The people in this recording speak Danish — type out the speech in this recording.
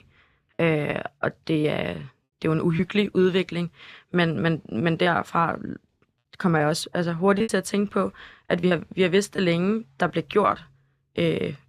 Øh, og det er, det er jo en uhyggelig udvikling. Men, men, men derfra kommer jeg også altså hurtigt til at tænke på, at vi har vidst har det længe, der bliver gjort